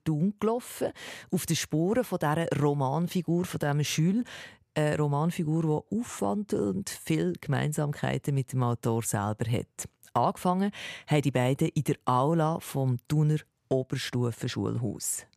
Thun gelaufen auf den Spuren von der Romanfigur, von der eine Romanfigur, die aufwandelnd viele Gemeinsamkeiten mit dem Autor selber hat. Angefangen haben die beiden in der Aula vom Thuner Oberstufenschulhauses.